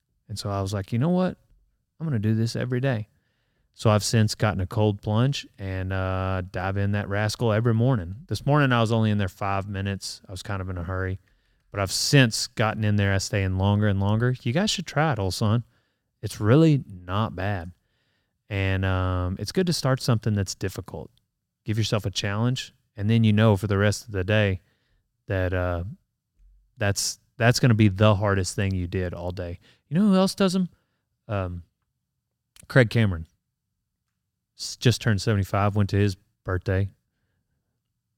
and so i was like you know what i'm going to do this every day so, I've since gotten a cold plunge and uh, dive in that rascal every morning. This morning, I was only in there five minutes. I was kind of in a hurry, but I've since gotten in there. I stay in longer and longer. You guys should try it, old son. It's really not bad. And um, it's good to start something that's difficult, give yourself a challenge, and then you know for the rest of the day that uh, that's, that's going to be the hardest thing you did all day. You know who else does them? Um, Craig Cameron. Just turned 75, went to his birthday.